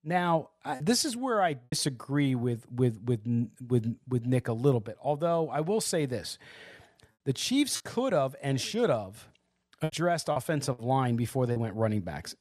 Now, I, this is where I disagree with, with, with, with, with Nick a little bit, although I will say this. The Chiefs could have and should have addressed offensive line before they went running backs.